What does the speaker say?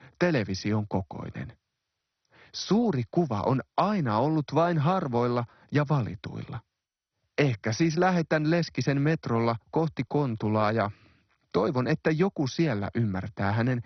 television kokoinen. Suuri kuva on aina ollut vain harvoilla ja valituilla. Ehkä siis lähetän Leskisen metrolla kohti Kontulaa ja toivon, että joku siellä ymmärtää hänen